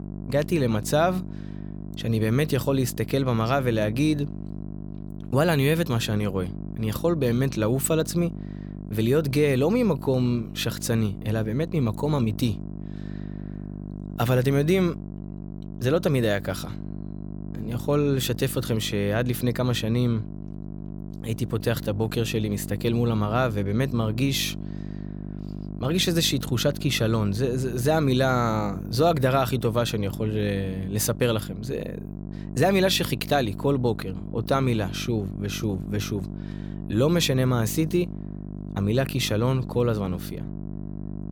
הגעתי למצב שאני באמת יכול להסתכל במראה ולהגיד, וואלה, אני אוהב את מה שאני רואה. אני יכול באמת לעוף על עצמי ולהיות גאה לא ממקום שחצני, אלא באמת ממקום אמיתי. אבל אתם יודעים, זה לא תמיד היה ככה. אני יכול לשתף אתכם שעד לפני כמה שנים הייתי פותח את הבוקר שלי, מסתכל מול המראה ובאמת מרגיש... מרגיש איזושהי תחושת כישלון זה זה, זה המילה זו ההגדרה הכי טובה שאני יכול לספר לכם זה זה המילה שחיכתה לי כל בוקר אותה מילה שוב ושוב ושוב לא משנה מה עשיתי המילה כישלון כל הזמן הופיעה.